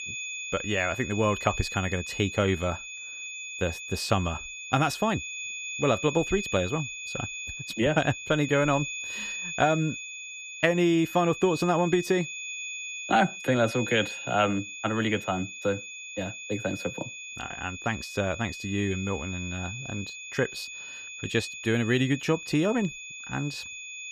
but yeah, I think the World Cup is kind of going to take over the, the summer. And that's fine. We'll have Blood Bowl 3 to play as well. So, yeah, plenty going on. Um, any final thoughts on that one, BT? No, I think that's all good. Um, I had a really good time. So, yeah, big thanks to everyone. And thanks, uh, thanks to you and Milton and, uh, and Trips for just doing a really good job, T. I mean, and